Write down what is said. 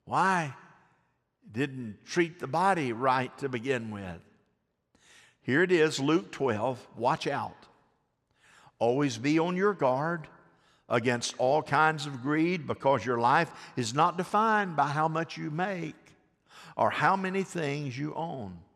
why didn't treat the body right to begin with here it is luke 12 watch out always be on your guard against all kinds of greed because your life is not defined by how much you make or how many things you own